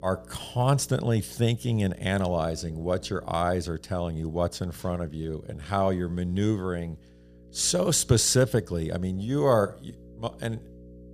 are constantly thinking and analyzing what your eyes are telling you what's in front of you and how you're maneuvering so specifically i mean you are